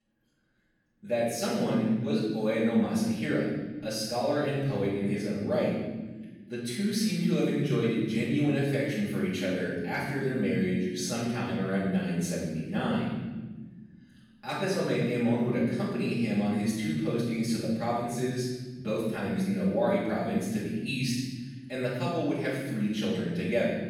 That someone was Oeno Masahira, a scholar and poet in his own right. The two seem to have enjoyed genuine affection for each other after their marriage, sometime around 979. Akazome Emon would accompany him on his two postings to the provinces. Both times, Nawari Province to the east, and the couple would have three children together: